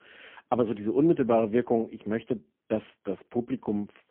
Aber so diese unmittelbare Wirkung, ich möchte, dass das Publikum